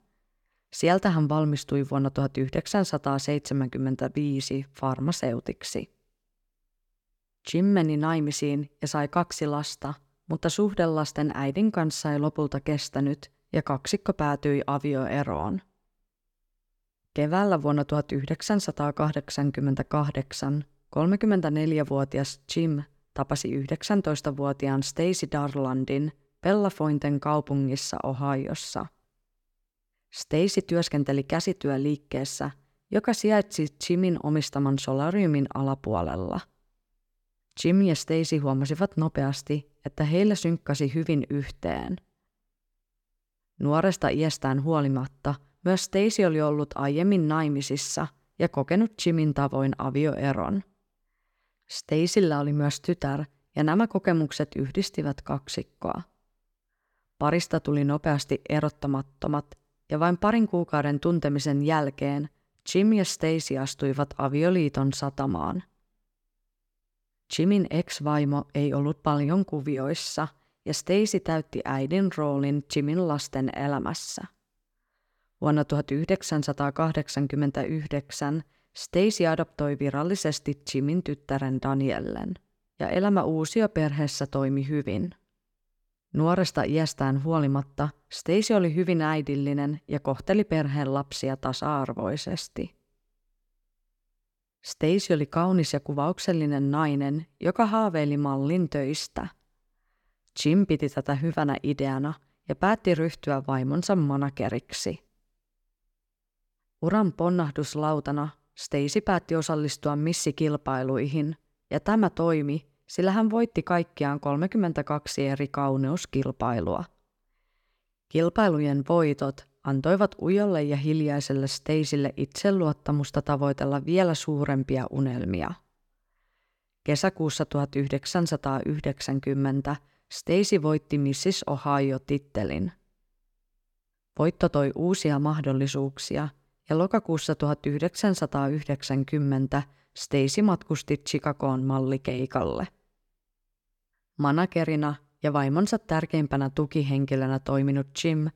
Sieltä hän valmistui vuonna 1975 farmaseutiksi. Jim meni naimisiin ja sai kaksi lasta, mutta suhdellasten äidin kanssa ei lopulta kestänyt ja kaksikko päätyi avioeroon. Keväällä vuonna 1988 34-vuotias Jim tapasi 19-vuotiaan Stacy Darlandin Pellafointen kaupungissa Ohaiossa. Stacy työskenteli käsityöliikkeessä, joka sijaitsi Jimin omistaman solariumin alapuolella. Jim ja Stacy huomasivat nopeasti, että heillä synkkasi hyvin yhteen. Nuoresta iestään huolimatta myös Stacy oli ollut aiemmin naimisissa ja kokenut Jimin tavoin avioeron. Steisillä oli myös tytär ja nämä kokemukset yhdistivät kaksikkoa. Parista tuli nopeasti erottamattomat ja vain parin kuukauden tuntemisen jälkeen Jim ja Stacy astuivat avioliiton satamaan. Jimin ex-vaimo ei ollut paljon kuvioissa ja Stacy täytti äidin roolin Jimin lasten elämässä. Vuonna 1989 Stacey adoptoi virallisesti Jimin tyttären Daniellen, ja elämä uusia perheessä toimi hyvin. Nuoresta iästään huolimatta, Stacey oli hyvin äidillinen ja kohteli perheen lapsia tasa-arvoisesti. Stacey oli kaunis ja kuvauksellinen nainen, joka haaveili mallin töistä. Jim piti tätä hyvänä ideana ja päätti ryhtyä vaimonsa manakeriksi. Uran ponnahduslautana Steisi päätti osallistua missikilpailuihin, ja tämä toimi, sillä hän voitti kaikkiaan 32 eri kauneuskilpailua. Kilpailujen voitot antoivat ujolle ja hiljaiselle Steisille itseluottamusta tavoitella vielä suurempia unelmia. Kesäkuussa 1990 Steisi voitti Missis ohio tittelin. Voitto toi uusia mahdollisuuksia. Ja lokakuussa 1990 Steis matkusti Chicagoon mallikeikalle. Manakerina ja vaimonsa tärkeimpänä tukihenkilönä toiminut Jim